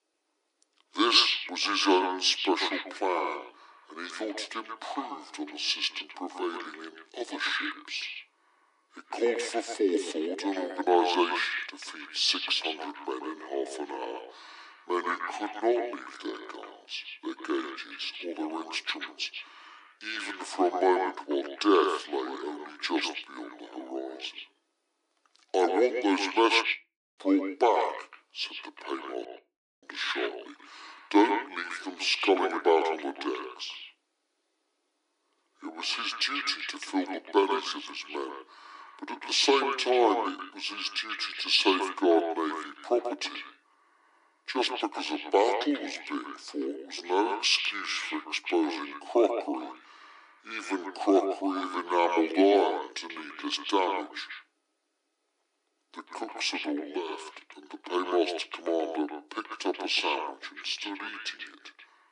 This was his own special plan, and he thought it improved on the system prevailing in other ships. It called for forethought and organization to feed six hundred men in half an hour, men who could not leave their guns, their gauges, or their instruments, even for a moment while death lay only just beyond the horizon. "I want those mess brought back," said the paymaster commander sharply. "Don't leave them sculling about on the decks." It was his duty to fill the bellies of his men, but at the same time it was his duty to safeguard Navy property. Just because a battle was being fought was no excuse for exposing crockery, even crockery of enamelled iron, to needless damage. The cooks had all left, and the paymaster commander picked up a sandwich and stood eating it,